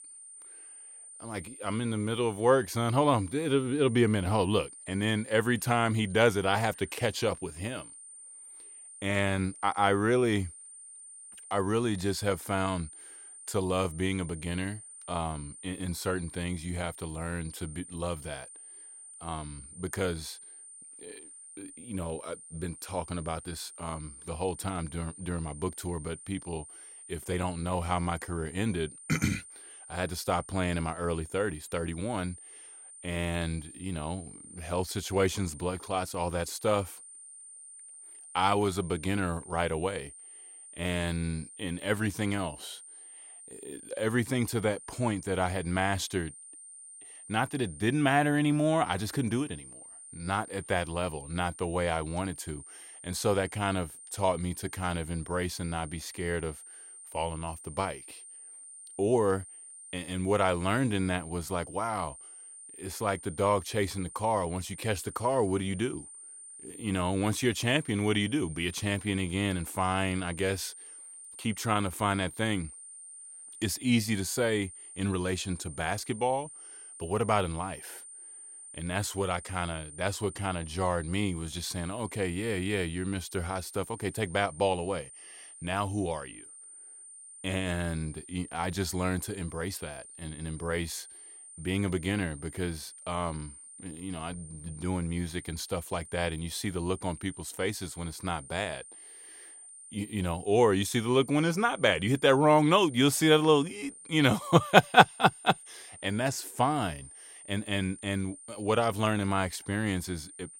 I'm like I'm in the middle of work, son. Hold on, it'll, it'll be a minute. Oh, look! And then every time he does it, I have to catch up with him. And I, I really, I really just have found to love being a beginner um, in, in certain things. You have to learn to be, love that um, because you know I've been talking about this um, the whole time during during my book tour. But people, if they don't know how my career ended. I had to stop playing in my early thirties thirty one and you know health situations, blood clots, all that stuff. I was a beginner right away and in everything else everything to that point that I had mastered, not that it didn't matter anymore, I just couldn't do it anymore, not at that level, not the way I wanted to, and so that kind of taught me to kind of embrace and not be scared of falling off the bike or and what I learned in that was like wow it's like the dog chasing the car once you catch the car what do you do you know once you're a champion what do you do be a champion again and find I guess keep trying to find that thing it's easy to say in relation to basketball but what about in life and that's what I kind of that's what kind of jarred me was just saying okay yeah yeah you're mr hot stuff okay take that ball away now who are you and I just learned to embrace that and, and embrace being a beginner because, um, you know, I'm doing music and stuff like that. And you see the look on people's faces when it's not bad, you, you know, or you see the look when it's not bad. You hit that wrong note, you'll see that little, you know, and that's fine. And, and and what I've learned in my experience is,